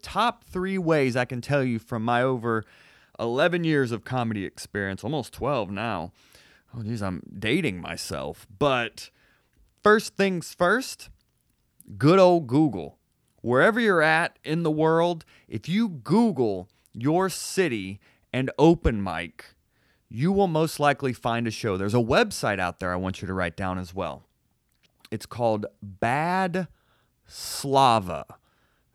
top three ways I can tell you from my over 11 years of comedy experience, almost 12 now, oh, geez, I'm dating myself. But first things first, good old Google. Wherever you're at in the world, if you Google your city and open mic, you will most likely find a show. There's a website out there I want you to write down as well. It's called Bad. Slava,